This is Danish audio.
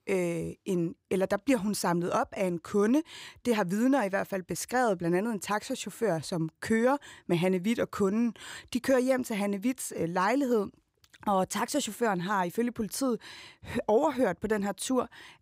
øh, en eller der bliver hun samlet op af en kunde. Det har vidner i hvert fald beskrevet, blandt andet en taxachauffør, som kører med Hanne Witt og kunden. De kører hjem til Hanne Witts lejlighed, og taxachaufføren har ifølge politiet overhørt på den her tur,